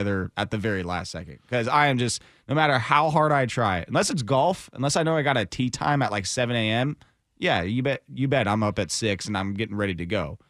at the very last second because I am just no matter how hard I try, unless it's golf, unless I know I got a tea time at like seven a.m., yeah, you bet, you bet, I'm up at six and I'm getting ready to go.